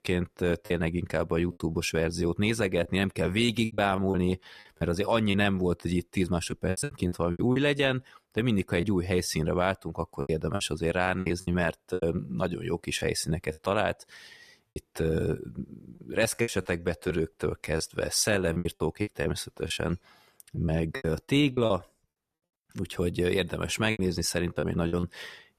tényleg inkább a YouTube-os verziót nézegetni, nem kell végigbámulni, mert azért annyi nem volt, egy itt 10 másodpercenként valami új legyen, de mindig, ha egy új helyszínre váltunk, akkor érdemes azért ránézni, mert nagyon jó kis helyszíneket talált. Itt reszkesetek betörőktől kezdve szellemírtókig természetesen, meg a tégla, úgyhogy érdemes megnézni, szerintem egy nagyon